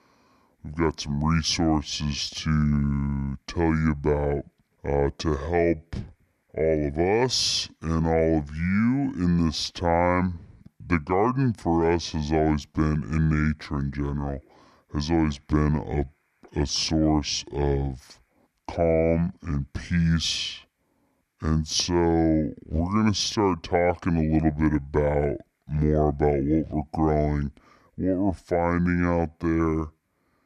We've got some resources to tell you about uh, to help all of us and all of you in this time. The garden for us has always been, in nature in general, has always been a a source of calm and peace. And so, we're going to start talking a little bit about more about what we're growing, what we're finding out there.